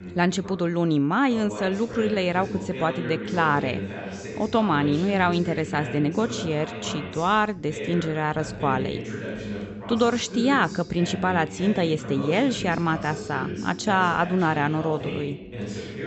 La începutul lunii mai, însă, lucrurile erau cât se poate de clare. Otomanii nu erau interesați de negocieri, ci doar de stingerea răscoalei. Tudor știa că principala țintă este el și armata sa, acea adunare a norodului.